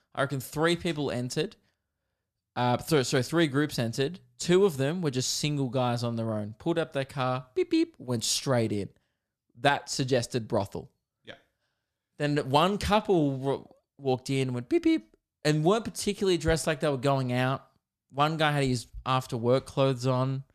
I reckon three people entered uh th- so three groups entered two of them were just single guys on their own pulled up their car beep beep went straight in that suggested brothel yeah then one couple w- walked in went beep beep and weren't particularly dressed like they were going out. One guy had his after work clothes on.